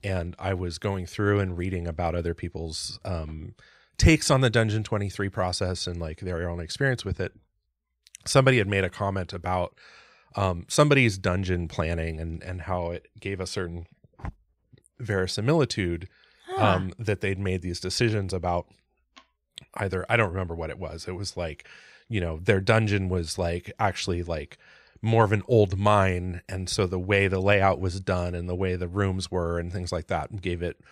and I was going through and reading about other people's um, takes on the Dungeon 23 process and like their own experience with it. Somebody had made a comment about um, somebody's dungeon planning and, and how it gave a certain verisimilitude huh. um, that they'd made these decisions about either i don't remember what it was it was like you know their dungeon was like actually like more of an old mine and so the way the layout was done and the way the rooms were and things like that gave it